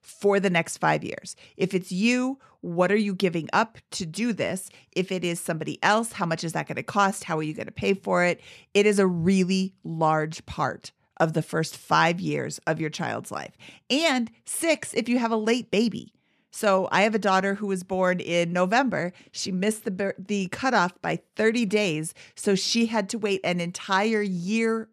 for the next five years. If it's you, what are you giving up to do this? If it is somebody else, how much is that going to cost? How are you going to pay for it? It is a really large part of the first five years of your child's life. And six, if you have a late baby. So I have a daughter who was born in November. She missed the the cutoff by thirty days, so she had to wait an entire year